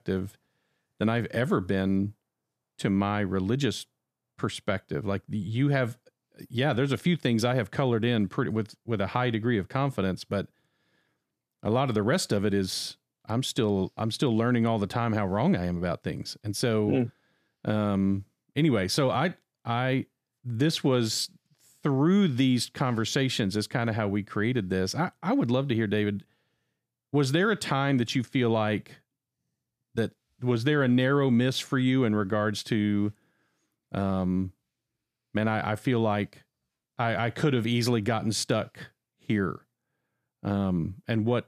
than i've ever been to my religious perspective like you have yeah there's a few things i have colored in pretty with with a high degree of confidence but a lot of the rest of it is i'm still i'm still learning all the time how wrong i am about things and so mm. um anyway so i i this was through these conversations is kind of how we created this. I, I would love to hear David, was there a time that you feel like that was there a narrow miss for you in regards to um man I, I feel like I I could have easily gotten stuck here. Um and what